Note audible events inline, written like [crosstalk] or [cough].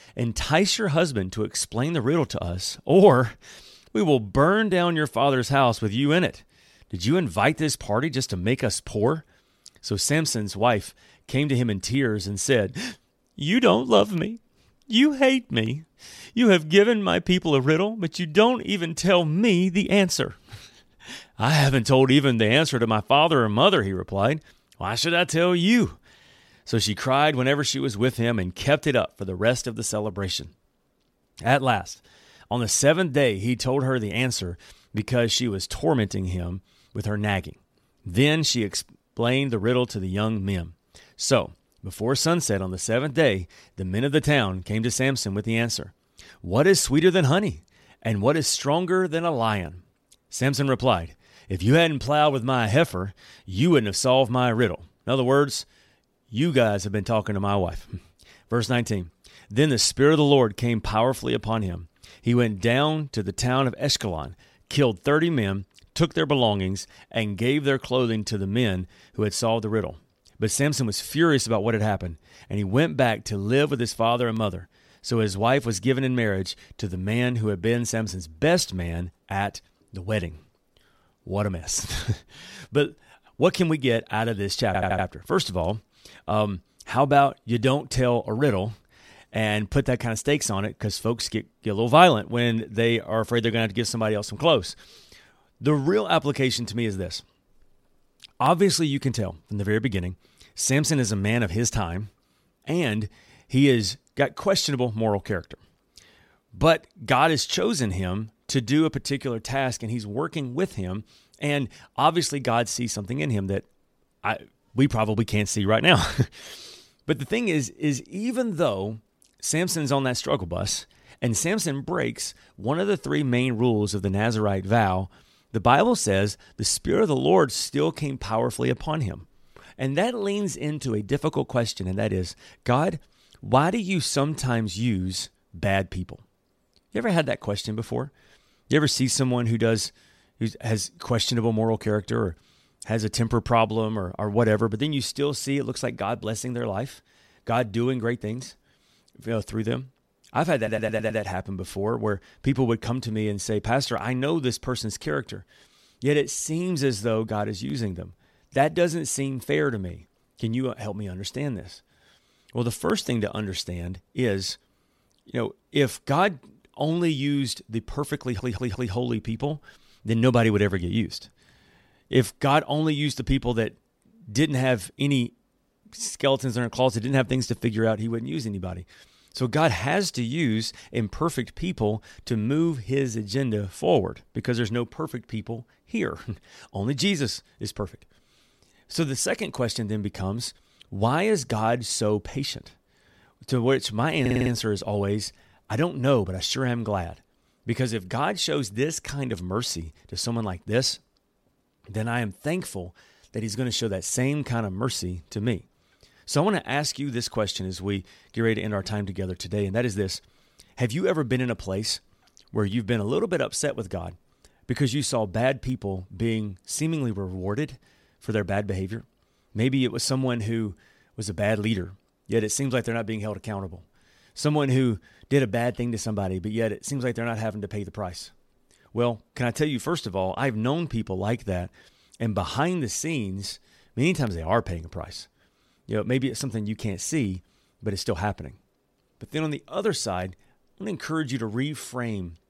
Entice your husband to explain the riddle to us, or we will burn down your father's house with you in it. Did you invite this party just to make us poor? So Samson's wife came to him in tears and said, You don't love me. You hate me. You have given my people a riddle, but you don't even tell me the answer. I haven't told even the answer to my father or mother, he replied. Why should I tell you? So she cried whenever she was with him and kept it up for the rest of the celebration. At last, on the seventh day, he told her the answer because she was tormenting him with her nagging. Then she explained the riddle to the young men. So, before sunset on the seventh day, the men of the town came to Samson with the answer What is sweeter than honey? And what is stronger than a lion? Samson replied, If you hadn't ploughed with my heifer, you wouldn't have solved my riddle. In other words, you guys have been talking to my wife. [laughs] Verse 19. Then the spirit of the Lord came powerfully upon him. He went down to the town of Eschalon, killed thirty men, took their belongings, and gave their clothing to the men who had solved the riddle. But Samson was furious about what had happened, and he went back to live with his father and mother. So his wife was given in marriage to the man who had been Samson's best man at the wedding. What a mess. [laughs] but what can we get out of this chapter? First of all, um, how about you don't tell a riddle and put that kind of stakes on it because folks get get a little violent when they are afraid they're going to have to give somebody else some clothes. The real application to me is this obviously, you can tell from the very beginning, Samson is a man of his time and he has got questionable moral character. But God has chosen him. To do a particular task and he's working with him, and obviously God sees something in him that I we probably can't see right now. [laughs] but the thing is, is even though Samson's on that struggle bus and Samson breaks one of the three main rules of the Nazarite vow, the Bible says the spirit of the Lord still came powerfully upon him. And that leans into a difficult question, and that is: God, why do you sometimes use bad people? You ever had that question before? You ever see someone who does who has questionable moral character or has a temper problem or, or whatever but then you still see it looks like God blessing their life, God doing great things you know, through them? I've had that happen before where people would come to me and say, "Pastor, I know this person's character. Yet it seems as though God is using them. That doesn't seem fair to me. Can you help me understand this?" Well, the first thing to understand is, you know, if God only used the perfectly holy people then nobody would ever get used if god only used the people that didn't have any skeletons in their that didn't have things to figure out he wouldn't use anybody so god has to use imperfect people to move his agenda forward because there's no perfect people here [laughs] only jesus is perfect so the second question then becomes why is god so patient to which my answer is always i don't know but i sure am glad because if God shows this kind of mercy to someone like this, then I am thankful that He's going to show that same kind of mercy to me. So I want to ask you this question as we get ready to end our time together today. And that is this Have you ever been in a place where you've been a little bit upset with God because you saw bad people being seemingly rewarded for their bad behavior? Maybe it was someone who was a bad leader, yet it seems like they're not being held accountable someone who did a bad thing to somebody but yet it seems like they're not having to pay the price well can i tell you first of all i've known people like that and behind the scenes many times they are paying a price you know maybe it's something you can't see but it's still happening but then on the other side i want to encourage you to reframe